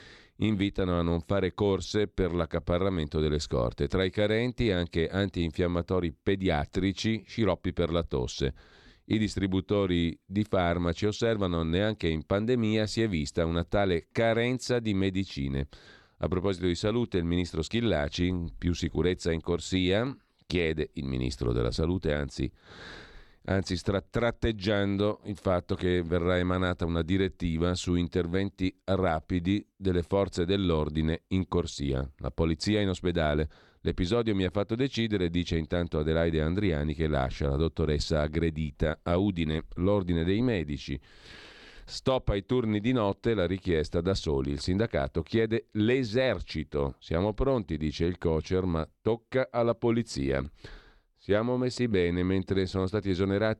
invitano a non fare corse per l'accaparramento delle scorte. Tra i carenti anche antinfiammatori pediatrici, sciroppi per la tosse. I distributori di farmaci osservano neanche in pandemia si è vista una tale carenza di medicine. A proposito di salute, il ministro Schillaci più sicurezza in corsia chiede il ministro della Salute, anzi anzi sta tratteggiando il fatto che verrà emanata una direttiva su interventi rapidi delle forze dell'ordine in corsia la polizia è in ospedale l'episodio mi ha fatto decidere dice intanto Adelaide Andriani che lascia la dottoressa aggredita a Udine l'ordine dei medici stoppa i turni di notte la richiesta da soli il sindacato chiede l'esercito siamo pronti dice il coacher ma tocca alla polizia siamo messi bene mentre sono stati